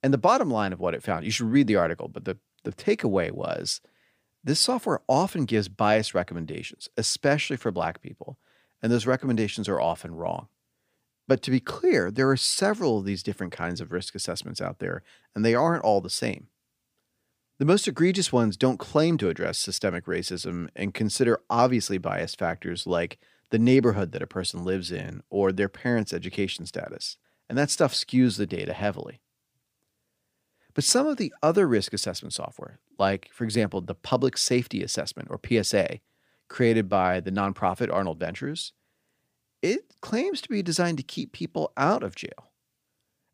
And the bottom line of what it found, you should read the article, but the, the takeaway was this software often gives biased recommendations, especially for black people. And those recommendations are often wrong. But to be clear, there are several of these different kinds of risk assessments out there, and they aren't all the same. The most egregious ones don't claim to address systemic racism and consider obviously biased factors like. The neighborhood that a person lives in, or their parents' education status. And that stuff skews the data heavily. But some of the other risk assessment software, like, for example, the Public Safety Assessment, or PSA, created by the nonprofit Arnold Ventures, it claims to be designed to keep people out of jail.